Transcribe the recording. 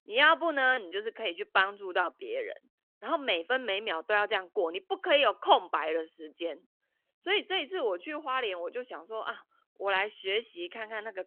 你要不呢，你就是可以去帮助到别人。然后每分每秒都要这样过，你不可以有空白的时间。所以这一次我去花莲，我就想说啊。我来学习看看那个